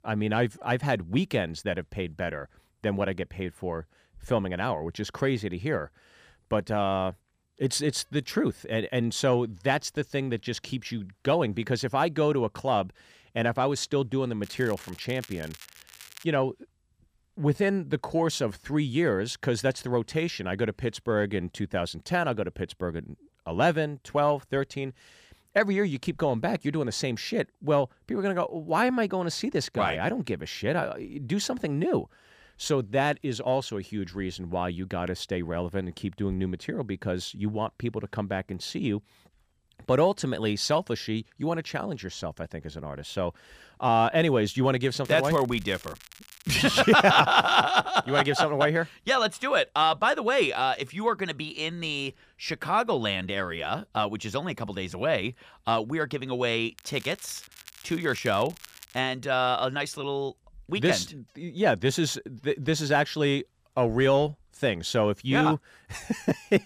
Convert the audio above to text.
I mean, I've I've had weekends that have paid better than what I get paid for filming an hour, which is crazy to hear. But uh, it's it's the truth, and and so that's the thing that just keeps you going. Because if I go to a club, and if I was still doing the material from Champion, you know. Within the course of three years, because that's the rotation. I go to Pittsburgh in 2010. I go to Pittsburgh in 11, 12, 13. Every year you keep going back. You're doing the same shit. Well, people are gonna go. Why am I going to see this guy? Right. I don't give a shit. I Do something new. So that is also a huge reason why you gotta stay relevant and keep doing new material because you want people to come back and see you. But ultimately, selfishly, you want to challenge yourself. I think as an artist. So, uh, anyways, do you want to give something. That's away? where we differ. yeah. You want to give something away here? Yeah, let's do it. Uh, by the way, uh, if you are going to be in the Chicagoland area, uh, which is only a couple days away, uh, we are giving away tickets to your show and uh, a nice little weekend. This, yeah, this is th- this is actually a real thing. So if you,